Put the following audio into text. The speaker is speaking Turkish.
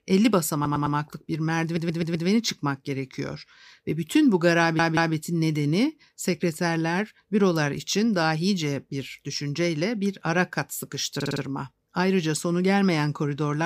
50 basamaklık bir merdiveni çıkmak gerekiyor. Ve bütün bu garabetin nedeni sekreterler, bürolar için dahice bir düşünceyle bir ara kat sıkıştırma. Ayrıca sonu gelmeyen